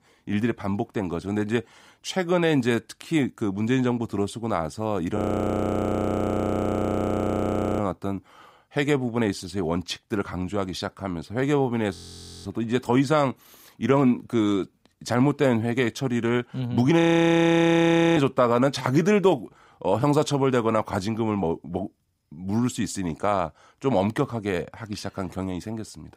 일들이 반복된 거죠. 그런데 이제 최근에 이제 특히 그 문재인 정부 들어서고 나서 이런 어떤 회계 부분에 있어서의 원칙들을 강조하기 시작하면서 회계법인에서도 이제 더 이상 이런 그 잘못된 회계 처리를 묵인해 줬다가는 자기들도 어 형사처벌되거나 과징금을 뭐, 뭐, 물을 수 있으니까 좀 엄격하게 하기 시작한 경향이